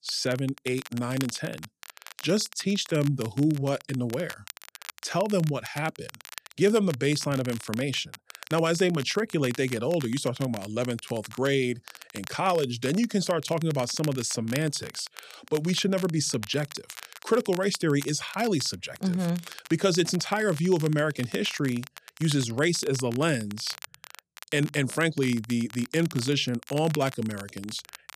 seven, eight, nine, and ten. Just teach them the who, what, and the where. Tell them what happened. Give them the baseline of information. Now, as they matriculate, they get older. You start talking about 11th, 12th grade and college. Then you can start talking about some of the semantics. But we should never be subjective. Critical race theory is highly subjective mm-hmm. because its entire view of American history uses race as a lens. And, and frankly, the imposition the on black Americans.